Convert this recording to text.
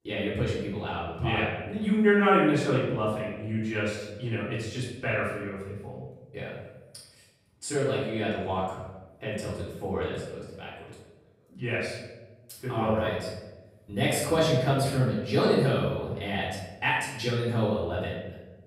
Yeah, you're pushing people out of the pot. Yeah, you're not even necessarily bluffing. You just, you know, it's just better for you if they fold. Yeah, sort of like you had to walk head tilted forward as opposed to backwards when you're playing. Both. Yes. Good, All well right. Put. Next question comes from and Ho at at and Ho 11